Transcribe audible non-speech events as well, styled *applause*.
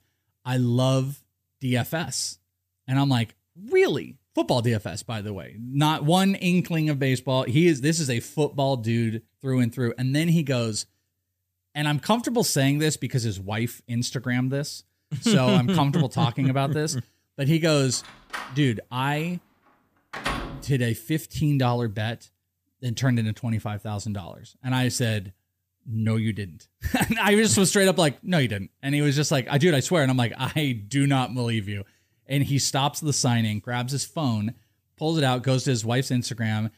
I love DFS. And I'm like, really? Football DFS, by the way. Not one inkling of baseball. He is, this is a football dude through and through. And then he goes, and I'm comfortable saying this because his wife Instagrammed this. So I'm comfortable *laughs* talking about this. But he goes, dude, I, did a fifteen dollar bet and turned into twenty five thousand dollars. And I said, No, you didn't. And I just was straight up like, No, you didn't. And he was just like, I dude, I swear. And I'm like, I do not believe you. And he stops the signing, grabs his phone, pulls it out, goes to his wife's Instagram,